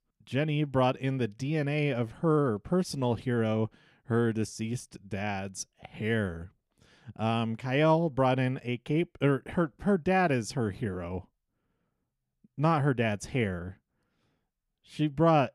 Jenny brought in the DNA of her personal hero. Her deceased dad's hair. Um Kyle brought in a cape or her her dad is her hero. Not her dad's hair. She brought